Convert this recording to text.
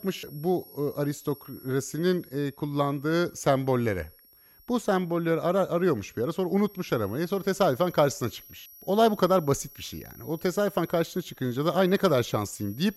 bu aristokrasinin kullandığı sembollere. Bu sembolleri ar- arıyormuş bir ara sonra unutmuş aramayı. Sonra tesadüfen karşısına çıkmış. Olay bu kadar basit bir şey yani. O tesadüfen karşısına çıkınca da ay ne kadar şanslıyım